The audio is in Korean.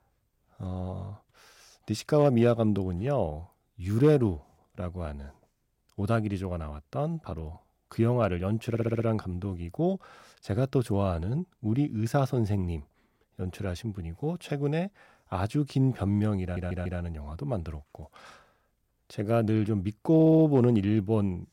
어. 니시카와 미야 감독은요. 유레루라고 하는 오다기리 조가 나왔던 바로 그 영화를 연출한 감독이고 제가 또 좋아하는 우리 의사 선생님 연출하신 분이고 최근에 아주 긴 변명이라는 영화도 만들었고 제가 늘좀 믿고 보는 일본